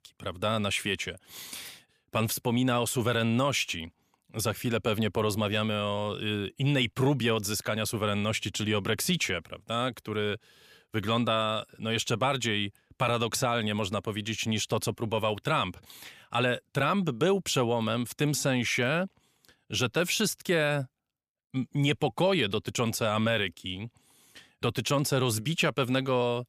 prawda, na świecie. Pan wspomina o suwerenności. Za chwilę pewnie porozmawiamy o innej próbie odzyskania suwerenności, czyli o brexicie, prawda, który wygląda no jeszcze bardziej. Paradoksalnie można powiedzieć, niż to, co próbował Trump, ale Trump był przełomem w tym sensie, że te wszystkie niepokoje dotyczące Ameryki, dotyczące rozbicia pewnego